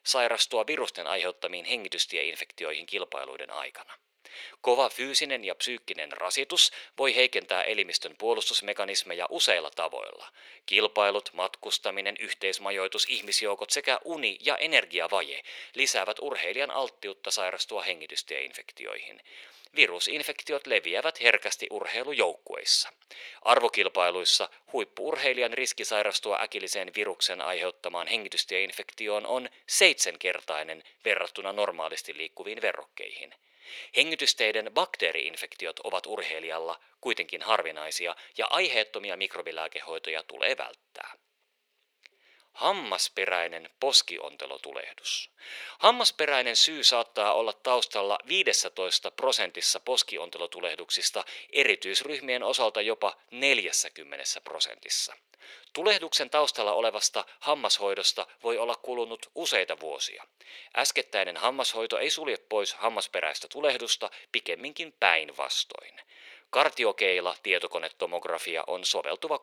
sairastua virusten aiheuttamiin hengitystieinfektioihin kilpailuiden aikana. Kova fyysinen ja psyykkinen rasitus voi heikentää elimistön puolustusmekanismeja useilla tavoilla. Kilpailut, matkustaminen, yhteismajoitus, ihmisjoukot sekä uni- ja energiavaje lisäävät urheilijan alttiutta sairastua hengitystieinfektioihin virusinfektiot leviävät herkästi urheilujoukkueissa. Arvokilpailuissa huippurheilijan riski sairastua äkilliseen viruksen aiheuttamaan hengitystieinfektioon on seitsemänkertainen verrattuna normaalisti liikkuviin verrokkeihin. Hengitysteiden bakteeriinfektiot ovat urheilijalla kuitenkin harvinaisia ja aiheettomia mikrobilääkehoitoja tulee välttää. Hammasperäinen poskiontelotulehdus. Hammasperäinen syy saattaa olla taustalla 15 prosentissa poskiontelotulehduksista, erityisryhmien osalta jopa 40 prosentissa. Tulehduksen taustalla olevasta hammashoidosta voi olla kulunut useita vuosia. Äskettäinen hammashoito ei sulje pois hammasperäistä tulehdusta pikemminkin päinvastoin. Kartiokeila tietokonetomografia on soveltuva